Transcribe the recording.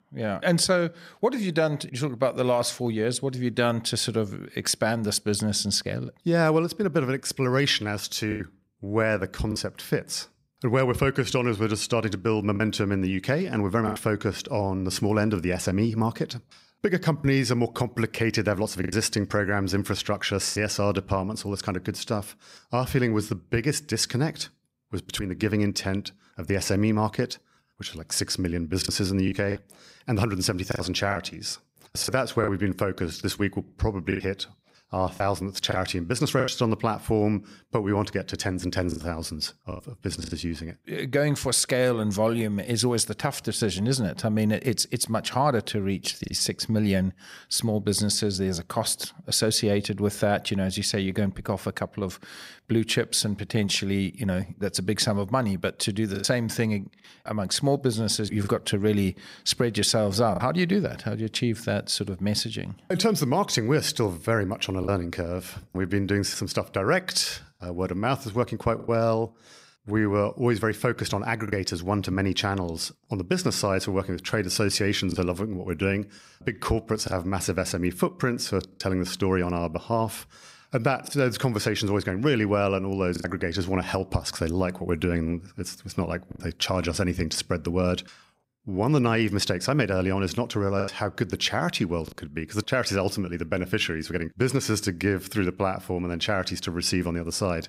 yeah. And so, what have you done? To, you talk about the last four years. What have you done to sort of expand this business and scale it? Yeah. Well, it's been a bit of an exploration as to where the concept fits. And where we're focused on is we're just starting to build momentum in the UK, and we're very much focused on the small end of the SME market. Bigger companies are more complicated, they have lots of existing programs, infrastructure, CSR departments, all this kind of good stuff. Our feeling was the biggest disconnect was between the giving intent of the SME market, which is like six million businesses in the UK, and 170,000 charities. So that's where we've been focused. This week will probably hit our thousandth charity and business registered on the platform but we want to get to tens and tens of thousands of, of businesses using it going for scale and volume is always the tough decision isn't it i mean it's it's much harder to reach these 6 million small businesses there's a cost associated with that you know as you say you're going to pick off a couple of blue chips and potentially you know that's a big sum of money but to do the same thing among small businesses you've got to really spread yourselves out how do you do that how do you achieve that sort of messaging in terms of marketing we're still very much on a Learning curve. We've been doing some stuff direct. Uh, word of mouth is working quite well. We were always very focused on aggregators, one to many channels. On the business side, we're so working with trade associations who are loving what we're doing. Big corporates have massive SME footprints who are telling the story on our behalf. And that's you know, those conversations always going really well. And all those aggregators want to help us because they like what we're doing. It's, it's not like they charge us anything to spread the word. One of the naive mistakes I made early on is not to realize how good the charity world could be, because the charities is ultimately the beneficiaries. We're getting businesses to give through the platform and then charities to receive on the other side.